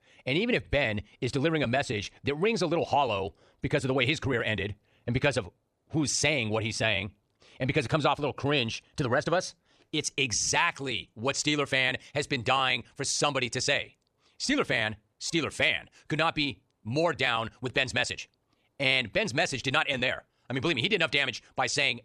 And even if Ben is delivering a message that rings a little hollow because of the way his career ended and because of who's saying what he's saying and because it comes off a little cringe to the rest of us, it's exactly what Steeler fan has been dying for somebody to say. Steeler fan, Steeler fan could not be more down with Ben's message. And Ben's message did not end there. I mean, believe me, he did enough damage by saying